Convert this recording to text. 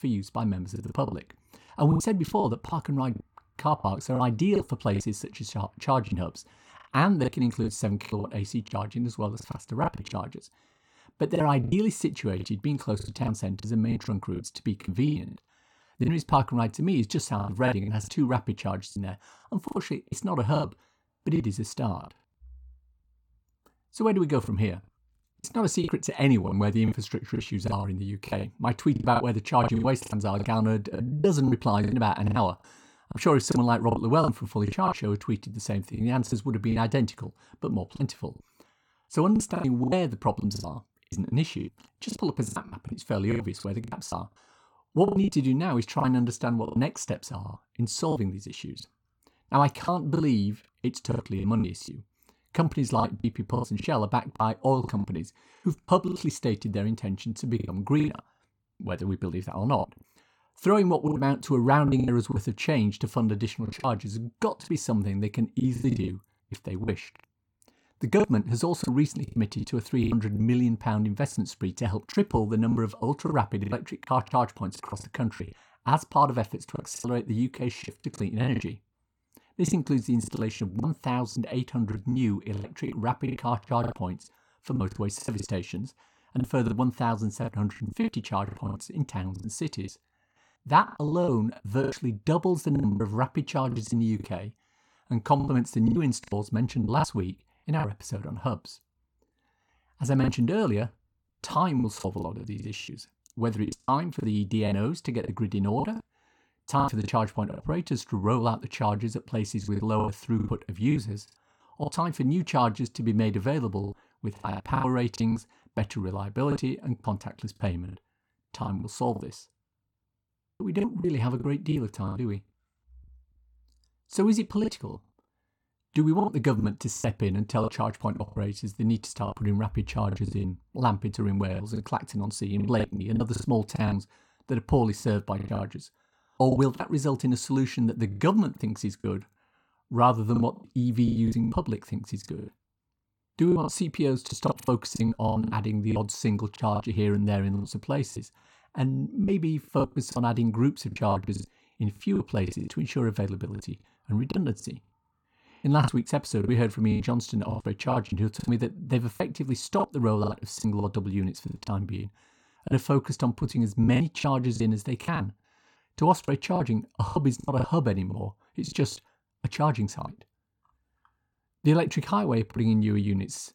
use by members of the public and we've said before that park and ride car parks are ideal for places such as char- charging hubs and they can include 7kw ac charging as well as faster rapid chargers but they're ideally situated being close to town centres and main trunk routes to be convenient the nearest park and ride to me is just south of Reading and has two rapid charges in there. Unfortunately, it's not a hub, but it is a start. So where do we go from here? It's not a secret to anyone where the infrastructure issues are in the UK. My tweet about where the charging wastelands are garnered a dozen replies in about an hour. I'm sure if someone like Robert Llewellyn from Fully Charged Show had tweeted the same thing, the answers would have been identical, but more plentiful. So understanding where the problems are isn't an issue. Just pull up a ZAP map and it's fairly obvious where the gaps are. What we need to do now is try and understand what the next steps are in solving these issues. Now, I can't believe it's totally a money issue. Companies like BP Pulse and Shell are backed by oil companies who've publicly stated their intention to become greener, whether we believe that or not. Throwing what would amount to a rounding error's worth of change to fund additional charges has got to be something they can easily do if they wished. The government has also recently committed to a £300 million investment spree to help triple the number of ultra-rapid electric car charge points across the country, as part of efforts to accelerate the UK's shift to clean energy. This includes the installation of 1,800 new electric rapid car charge points for motorway service stations and a further 1,750 charge points in towns and cities. That alone virtually doubles the number of rapid charges in the UK and complements the new installs mentioned last week. In our episode on hubs. As I mentioned earlier, time will solve a lot of these issues, whether it's time for the DNOs to get the grid in order, time for the charge point operators to roll out the charges at places with lower throughput of users, or time for new charges to be made available with higher power ratings, better reliability, and contactless payment. Time will solve this. But we don't really have a great deal of time, do we? So, is it political? do we want the government to step in and tell charge point operators they need to start putting rapid chargers in lampeter in wales and clacton-on-sea in blakeney and other small towns that are poorly served by chargers? or will that result in a solution that the government thinks is good rather than what the ev-using public thinks is good? do we want cpos to stop focusing on adding the odd single charger here and there in lots of places and maybe focus on adding groups of chargers in fewer places to ensure availability and redundancy? In last week's episode, we heard from Ian Johnston at Osprey Charging, who told me that they've effectively stopped the rollout of single or double units for the time being and are focused on putting as many chargers in as they can. To Osprey Charging, a hub is not a hub anymore, it's just a charging site. The Electric Highway are putting in newer units